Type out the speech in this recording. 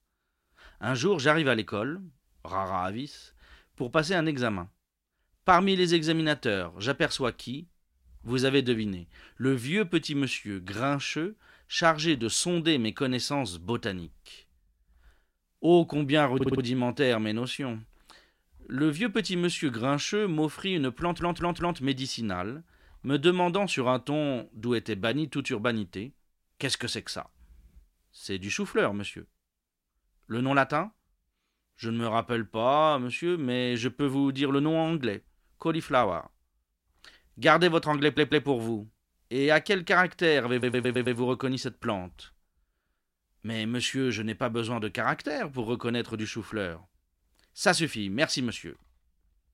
Un jour, j'arrive à l'école, rara avis, pour passer un examen. Parmi les examinateurs, j'aperçois qui? Vous avez deviné, le vieux petit monsieur grincheux chargé de sonder mes connaissances botaniques. Oh, combien rudimentaires mes notions. Le vieux petit monsieur grincheux m'offrit une plante médicinale, me demandant sur un ton d'où était bannie toute urbanité, qu'est-ce que c'est que ça C'est du chou-fleur, monsieur. Le nom latin Je ne me rappelle pas, monsieur, mais je peux vous dire le nom en anglais, cauliflower. Gardez votre anglais pour vous. Et à quel caractère avez-vous reconnu cette plante Mais monsieur, je n'ai pas besoin de caractère pour reconnaître du chou-fleur. Ça suffit, merci monsieur.